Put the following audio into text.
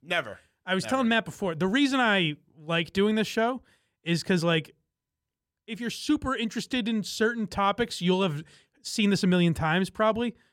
Never. I was never. telling Matt before the reason I like doing this show is because, like, if you're super interested in certain topics you'll have seen this a million times probably